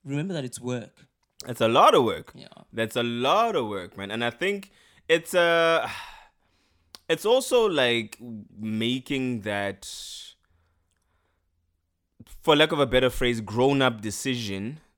Remember that it's work. It's a lot of work. Yeah, that's a lot of work, man. And I think it's a. Uh, it's also like making that, for lack of a better phrase, grown up decision